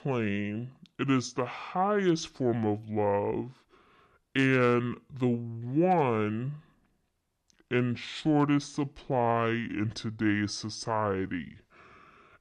it is the highest form of love and the one in shortest supply in today's society.